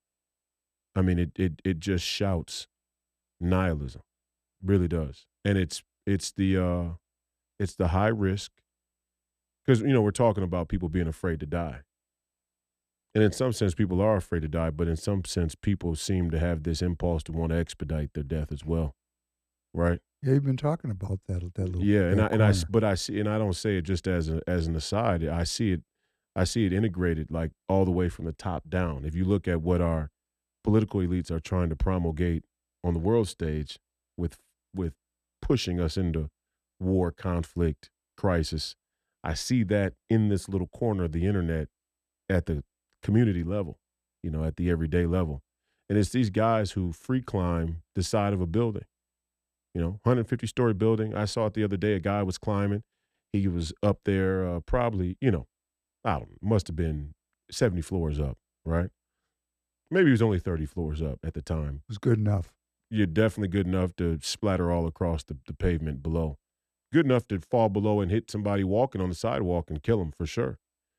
I mean, it it it just shouts nihilism, really does. And it's it's the uh, it's the high risk because you know we're talking about people being afraid to die. And in some sense, people are afraid to die. But in some sense, people seem to have this impulse to want to expedite their death as well, right? Yeah, you've been talking about that a little. Yeah, bit, and, that I, and I but I see, and I don't say it just as a, as an aside. I see it. I see it integrated like all the way from the top down. If you look at what our political elites are trying to promulgate on the world stage, with with pushing us into war, conflict, crisis, I see that in this little corner of the internet, at the community level, you know, at the everyday level, and it's these guys who free climb the side of a building, you know, 150-story building. I saw it the other day. A guy was climbing. He was up there uh, probably, you know i don't know, must have been 70 floors up right maybe it was only 30 floors up at the time it was good enough you're definitely good enough to splatter all across the, the pavement below good enough to fall below and hit somebody walking on the sidewalk and kill him for sure